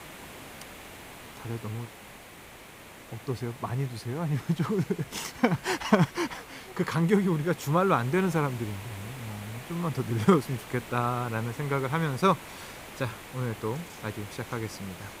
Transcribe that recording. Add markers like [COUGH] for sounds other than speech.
다들 너무 어떠세요? 많이 두세요? 아니면 조금. [LAUGHS] 그 간격이 우리가 주말로 안 되는 사람들인데 어 좀만 더 늘려줬으면 좋겠다라는 생각을 하면서 자, 오늘 또 라디오 시작하겠습니다.